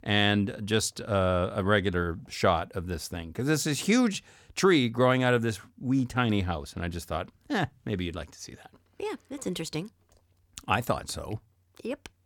And just uh, a regular shot of this thing, because this is huge tree growing out of this wee tiny house, and I just thought, eh, maybe you'd like to see that. Yeah, that's interesting. I thought so. Yep.